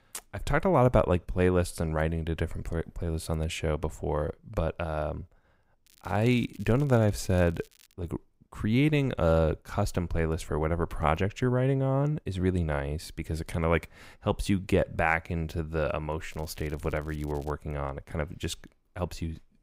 I've talked a lot about like playlists and writing to different play- playlists on this show before, but um I don't know that I've said like Creating a custom playlist for whatever project you're writing on is really nice because it kind of like helps you get back into the emotional state of whatever you were working on. It kind of just helps you